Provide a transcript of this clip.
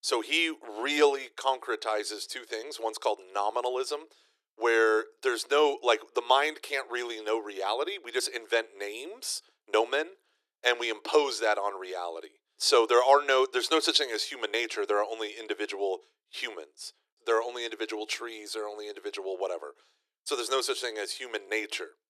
So he really concretizes two things. One's called nominalism, where there's no like the mind can't really know reality. We just invent names, nomen, and we impose that on reality. So, there are no, there's no such thing as human nature. There are only individual humans. There are only individual trees. There are only individual whatever. So, there's no such thing as human nature.